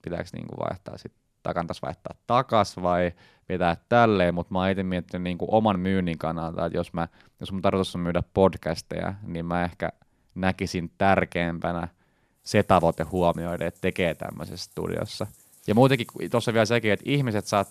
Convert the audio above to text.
pitäis, niinku vaihtaa takaisin tai vaihtaa takas vai pitää tälleen, mutta mä oon itse niin oman myynnin kannalta, että jos, mä, jos mun tarkoitus myydä podcasteja, niin mä ehkä näkisin tärkeämpänä se tavoite huomioida, että tekee tämmöisessä studiossa. Ja muutenkin tuossa vielä sekin, että ihmiset